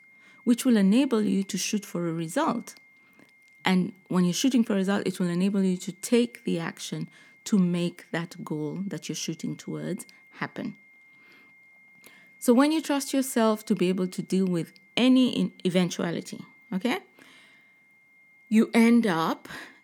which will enable you to shoot for a result and when you're shooting for a result it will enable you to take the action to make that goal that you're shooting towards happen so when you trust yourself to be able to deal with any eventuality okay you end up